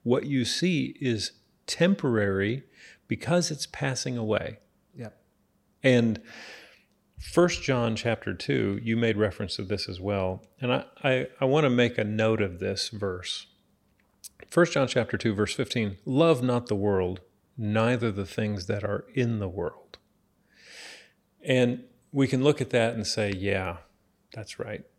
what you see is temporary because it's passing away yep. and 1 john chapter 2 you made reference to this as well and i, I, I want to make a note of this verse 1 john chapter 2 verse 15 love not the world neither the things that are in the world and we can look at that and say yeah that's right